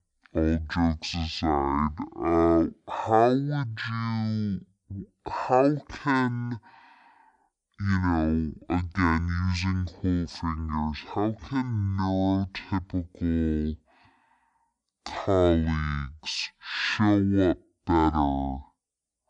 all jokes aside uh, how would you how can you know again using quote fingers how can neurotypical colleagues show up better